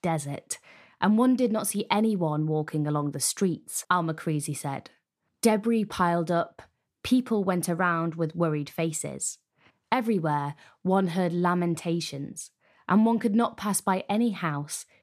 desert, and one did not see anyone walking along the streets, Al McCreezy said. Debris piled up, people went around with worried faces. Everywhere one heard lamentations, and one could not pass by any house